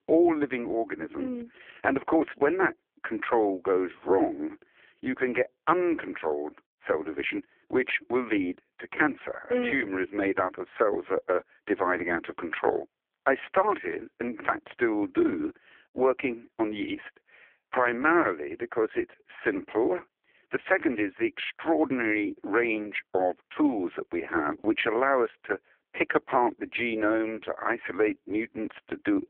all living organisms. Mm. And of course, when that control goes wrong, you can get uncontrolled cell division, which will lead to cancer. Mm. A tumor is made up of cells that are dividing out of control. I started, in fact, still do, working on yeast primarily because it's simple. The second is the extraordinary range of tools that we have, which allow us to pick apart the genome, to isolate mutants, to do